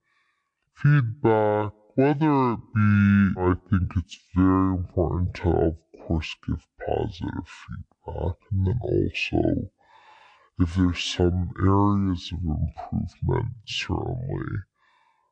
feedback, whether it be, I think it's very important to, of course, give positive feedback. And then also if there's some areas of improvement, certainly